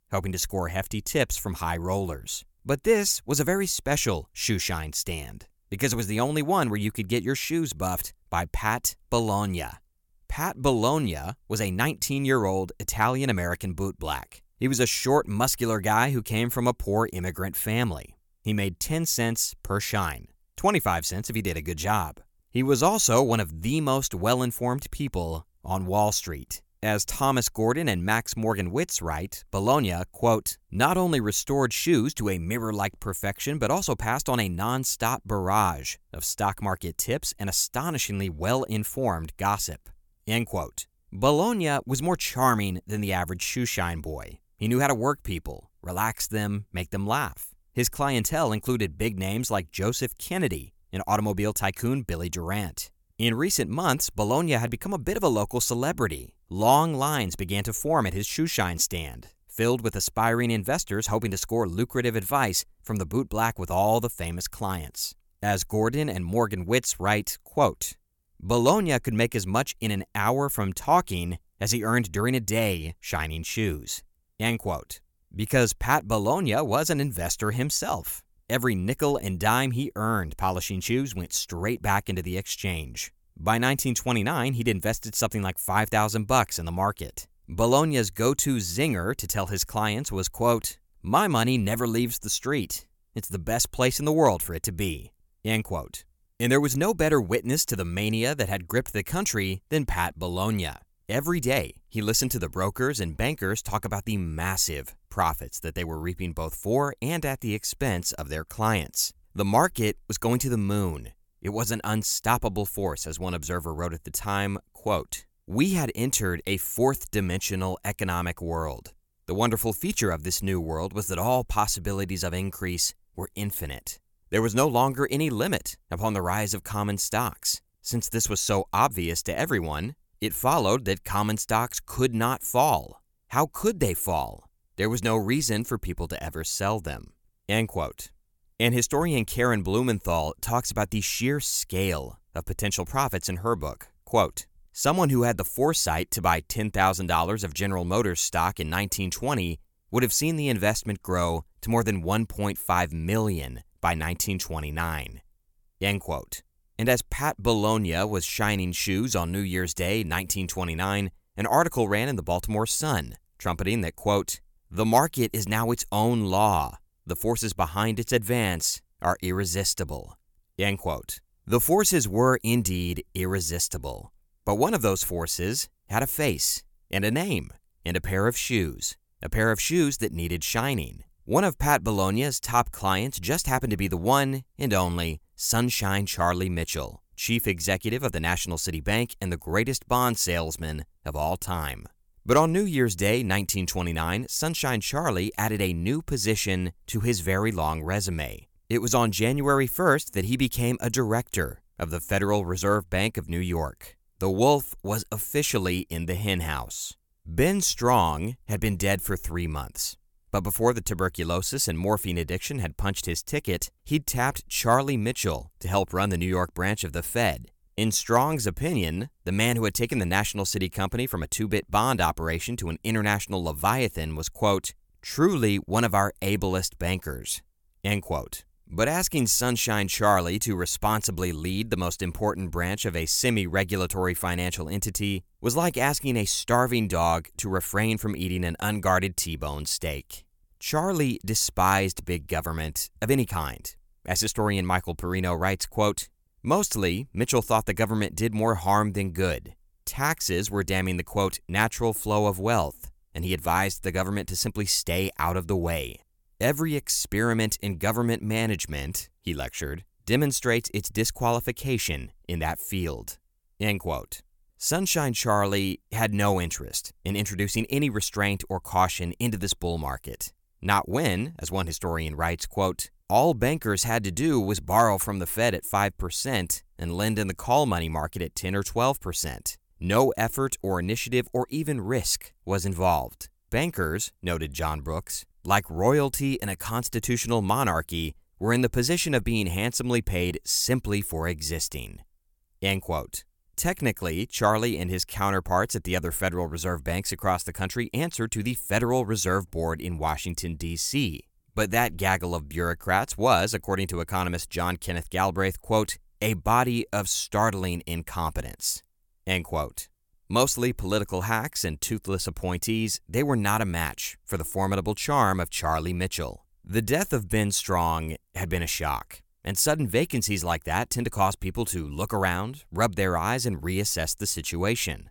hoping to score hefty tips from high rollers but this was a very special shoeshine stand because it was the only one where you could get your shoes buffed by pat bologna pat bologna was a 19-year-old italian-american bootblack he was a short muscular guy who came from a poor immigrant family he made 10 cents per shine 25 cents if he did a good job he was also one of the most well-informed people on wall street as thomas gordon and max morgan witz write bologna quote not only restored shoes to a mirror-like perfection but also passed on a non-stop barrage of stock market tips and astonishingly well-informed gossip end quote bologna was more charming than the average shoeshine boy he knew how to work people relax them make them laugh his clientele included big names like joseph kennedy and automobile tycoon billy durant in recent months, Bologna had become a bit of a local celebrity. Long lines began to form at his shoeshine stand, filled with aspiring investors hoping to score lucrative advice from the boot black with all the famous clients. As Gordon and Morgan Witz write, quote, Bologna could make as much in an hour from talking as he earned during a day shining shoes. End quote. Because Pat Bologna was an investor himself. Every nickel and dime he earned polishing shoes went straight back into the exchange. By 1929, he'd invested something like 5,000 bucks in the market. Bologna's go to zinger to tell his clients was, quote, My money never leaves the street. It's the best place in the world for it to be. End quote. And there was no better witness to the mania that had gripped the country than Pat Bologna. Every day, he listened to the brokers and bankers talk about the massive profits that they were reaping both for and at the expense of their clients. The market was going to the moon. It was an unstoppable force, as one observer wrote at the time quote, We had entered a fourth dimensional economic world. The wonderful feature of this new world was that all possibilities of increase were infinite. There was no longer any limit upon the rise of common stocks. Since this was so obvious to everyone, it followed that common stocks could not fall. How could they fall? There was no reason for people to ever sell them. End quote. And historian Karen Blumenthal talks about the sheer scale of potential profits in her book quote, Someone who had the foresight to buy $10,000 of General Motors stock in 1920 would have seen the investment grow to more than $1.5 million by 1929. And as Pat Bologna was shining shoes on New Year's Day 1929, an article ran in the Baltimore Sun trumpeting that quote, "The market is now its own law. The forces behind its advance are irresistible." End quote. The forces were indeed irresistible, but one of those forces had a face and a name and a pair of shoes, a pair of shoes that needed shining. One of Pat Bologna's top clients just happened to be the one and only Sunshine Charlie Mitchell, chief executive of the National City Bank and the greatest bond salesman of all time. But on New Year's Day, 1929, Sunshine Charlie added a new position to his very long resume. It was on January 1st that he became a director of the Federal Reserve Bank of New York. The wolf was officially in the henhouse. Ben Strong had been dead for three months but before the tuberculosis and morphine addiction had punched his ticket he'd tapped charlie mitchell to help run the new york branch of the fed in strong's opinion the man who had taken the national city company from a two-bit bond operation to an international leviathan was quote truly one of our ablest bankers end quote but asking Sunshine Charlie to responsibly lead the most important branch of a semi-regulatory financial entity was like asking a starving dog to refrain from eating an unguarded T-bone steak. Charlie despised big government of any kind. As historian Michael Perino writes, quote, Mostly, Mitchell thought the government did more harm than good. Taxes were damning the quote natural flow of wealth, and he advised the government to simply stay out of the way every experiment in government management he lectured demonstrates its disqualification in that field End quote. sunshine charlie had no interest in introducing any restraint or caution into this bull market not when as one historian writes quote all bankers had to do was borrow from the fed at five percent and lend in the call money market at ten or twelve percent no effort or initiative or even risk was involved bankers noted john brooks like royalty in a constitutional monarchy were in the position of being handsomely paid simply for existing End quote. technically charlie and his counterparts at the other federal reserve banks across the country answered to the federal reserve board in washington d c but that gaggle of bureaucrats was according to economist john kenneth galbraith quote, a body of startling incompetence. End quote. Mostly political hacks and toothless appointees, they were not a match for the formidable charm of Charlie Mitchell. The death of Ben Strong had been a shock, and sudden vacancies like that tend to cause people to look around, rub their eyes, and reassess the situation.